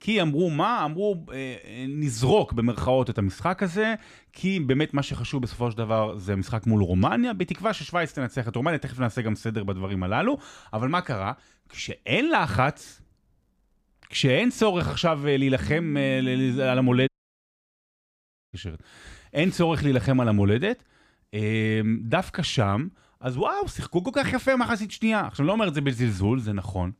כי אמרו מה? אמרו אה, אה, נזרוק במרכאות את המשחק הזה, כי באמת מה שחשוב בסופו של דבר זה משחק מול רומניה, בתקווה ששווייץ תנצח את רומניה, תכף נעשה גם סדר בדברים הללו, אבל מה קרה? כשאין לחץ... כשאין צורך עכשיו להילחם על המולדת, מתקשרת, אין צורך להילחם על המולדת, דווקא שם, אז וואו, שיחקו כל כך יפה מחסית שנייה. עכשיו, אני לא אומר את זה בזלזול, זה נכון.